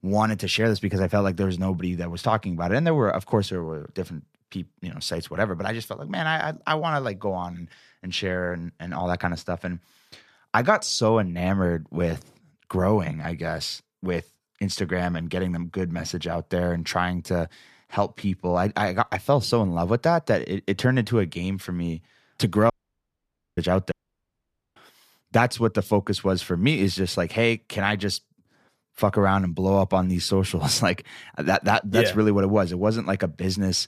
wanted to share this because I felt like there was nobody that was talking about it. And there were, of course, there were different people, you know, sites, whatever, but I just felt like, man, I I wanna like go on and share and, and all that kind of stuff. And I got so enamored with growing, I guess, with Instagram and getting them good message out there and trying to help people. I I got I fell so in love with that that it, it turned into a game for me to grow message out there. that's what the focus was for me. Is just like, hey, can I just fuck around and blow up on these socials? Like that—that that, that's yeah. really what it was. It wasn't like a business